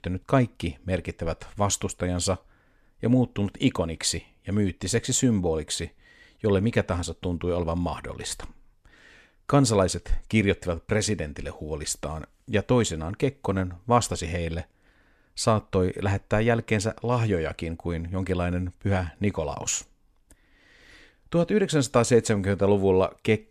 kaikki merkittävät vastustajansa ja muuttunut ikoniksi ja myyttiseksi symboliksi, jolle mikä tahansa tuntui olevan mahdollista. Kansalaiset kirjoittivat presidentille huolistaan, ja toisenaan Kekkonen vastasi heille, saattoi lähettää jälkeensä lahjojakin kuin jonkinlainen Pyhä Nikolaus. 1970-luvulla